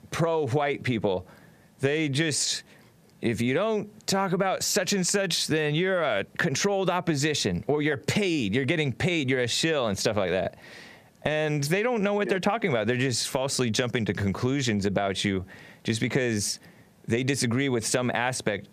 pro white people. They just, if you don't talk about such and such, then you're a controlled opposition, or you're paid. You're getting paid. You're a shill and stuff like that. And they don't know what they're talking about. They're just falsely jumping to conclusions about you, just because. They disagree with some aspect,